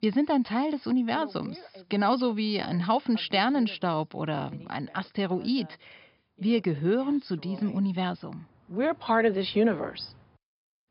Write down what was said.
Wir sind ein Teil des Universums, genauso wie ein Haufen Sternenstaub oder ein Asteroid. Wir gehören zu diesem Universum.